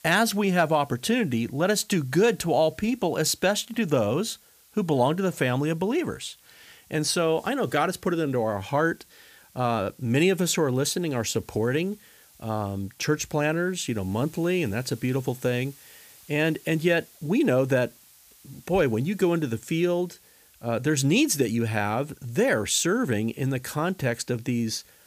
As we have opportunity, let us do good to all people, especially to those who belong to the family of believers. And so I know God has put it into our heart. Uh, many of us who are listening are supporting um, church planners, you know, monthly, and that's a beautiful thing. And and yet we know that boy, when you go into the field, uh, there's needs that you have there serving in the context of these